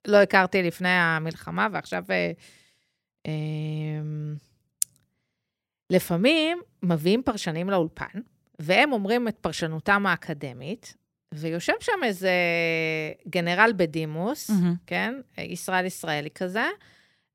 הכרתי לפני המלחמה, ועכשיו... Uh, um, לפעמים מביאים פרשנים לאולפן, והם אומרים את פרשנותם האקדמית, ויושב שם איזה גנרל בדימוס, mm-hmm. כן? ישראל-ישראלי כזה,